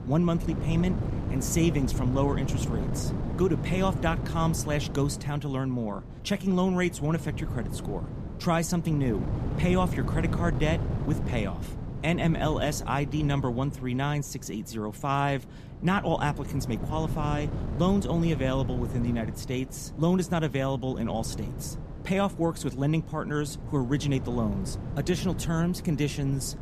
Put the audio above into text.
one monthly payment, and savings from lower interest rates. Go to payoff.com slash ghosttown to learn more. Checking loan rates won't affect your credit score. Try something new. Pay off your credit card debt with Payoff nmls id number 1396805 not all applicants may qualify loans only available within the united states loan is not available in all states payoff works with lending partners who originate the loans additional terms conditions